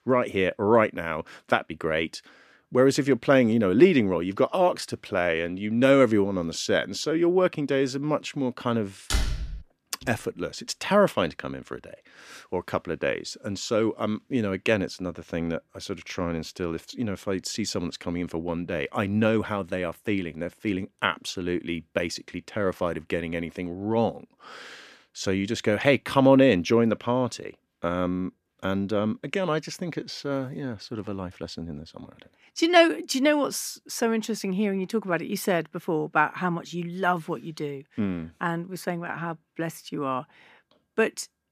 right here, right now? That'd be great. Whereas if you're playing, you know, a leading role, you've got arcs to play, and you know everyone on the set, and so your working day is a much more kind of effortless. It's terrifying to come in for a day or a couple of days. And so I'm, um, you know, again it's another thing that I sort of try and instill if, you know, if I see someone that's coming in for one day, I know how they are feeling. They're feeling absolutely basically terrified of getting anything wrong. So you just go, "Hey, come on in, join the party." Um and um, again, I just think it's uh, yeah, sort of a life lesson in there somewhere. I don't do you know? Do you know what's so interesting? Hearing you talk about it, you said before about how much you love what you do, mm. and was saying about how blessed you are. But